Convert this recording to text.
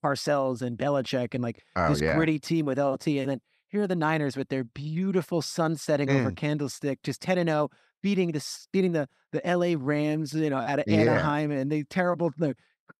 Parcells and Belichick and like oh, this yeah. gritty team with LT. And then here are the Niners with their beautiful sun setting mm. over candlestick, just 10 and 0 beating the, beating the, the LA Rams, you know, out of Anaheim yeah. and the terrible, the,